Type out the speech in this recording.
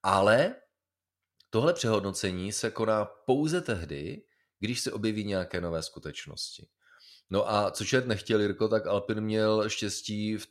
ale tohle přehodnocení se koná pouze tehdy, když se objeví nějaké nové skutečnosti. No a co čet nechtěl Jirko, tak Alpin měl štěstí v